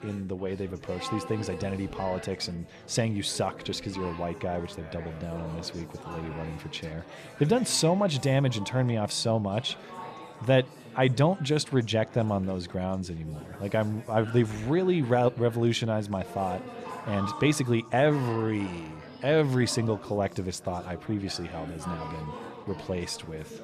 in the way they've approached these things, identity politics, and saying you suck just because you're a white guy. Which they've doubled down on this week with the lady running for chair. They've done so much damage and turned me off so much that I don't just reject them on those grounds anymore. Like I'm, i they've really re- revolutionized my thought. And basically, every every single collectivist thought I previously held has now been replaced with